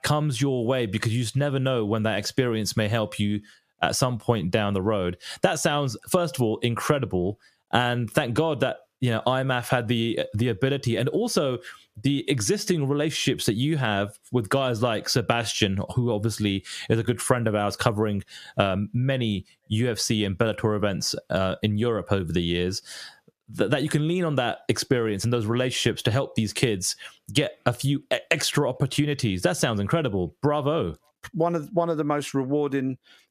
comes your way because you just never know when that experience may help you at some point down the road. That sounds first of all incredible. And thank God that you know IMAF had the the ability. And also the existing relationships that you have with guys like Sebastian, who obviously is a good friend of ours, covering um, many UFC and Bellator events uh, in Europe over the years, th- that you can lean on that experience and those relationships to help these kids get a few e- extra opportunities. That sounds incredible. Bravo. One of, one of the most rewarding,